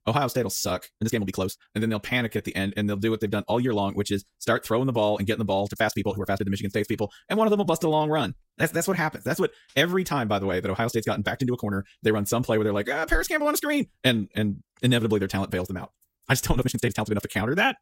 ohio state will suck and this game will be close and then they'll panic at the end and they'll do what they've done all year long which is start throwing the ball and getting the ball to fast people who are faster than michigan state's people and one of them will bust a long run that's, that's what happens that's what every time by the way that Ohio State's gotten backed into a corner they run some play where they're like ah, Paris Campbell on a screen and and inevitably their talent fails them out I just don't know if Michigan state is talented enough to counter that